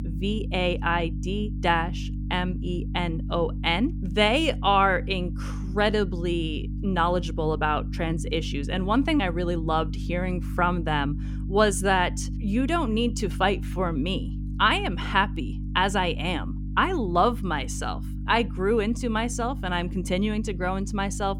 v-a-i-d dash M E N O N. They are incredibly knowledgeable about trans issues. And one thing I really loved hearing from them was that you don't need to fight for me. I am happy as I am. I love myself. I grew into myself and I'm continuing to grow into myself,